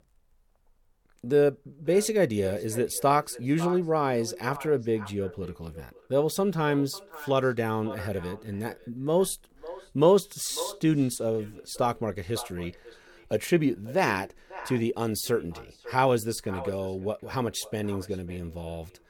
the basic idea is that stocks usually rise after a big geopolitical event they will sometimes flutter down ahead of it and that most most students of stock market history attribute that to the uncertainty. How is this going to go? What how much spending is going to be involved?